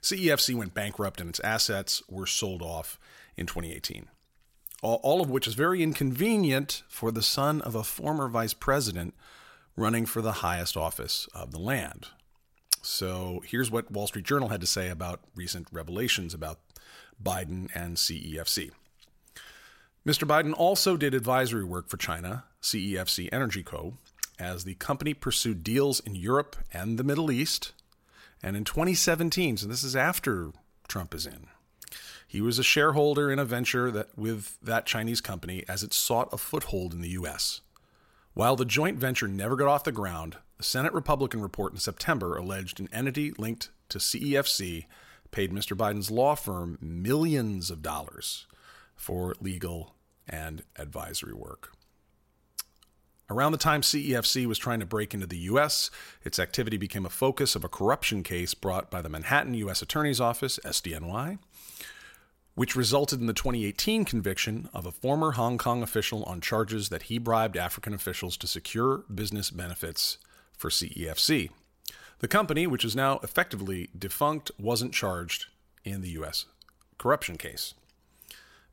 CEFC went bankrupt and its assets were sold off in 2018. All of which is very inconvenient for the son of a former vice president running for the highest office of the land. So here's what Wall Street Journal had to say about recent revelations about Biden and CEFC. Mr. Biden also did advisory work for China, CEFC Energy Co., as the company pursued deals in Europe and the Middle East. And in 2017, so this is after Trump is in. He was a shareholder in a venture that with that Chinese company as it sought a foothold in the U.S. While the joint venture never got off the ground, a Senate Republican report in September alleged an entity linked to CEFC paid Mr. Biden's law firm millions of dollars for legal and advisory work. Around the time CEFC was trying to break into the U.S., its activity became a focus of a corruption case brought by the Manhattan U.S. Attorney's Office, SDNY. Which resulted in the 2018 conviction of a former Hong Kong official on charges that he bribed African officials to secure business benefits for CEFC. The company, which is now effectively defunct, wasn't charged in the US corruption case.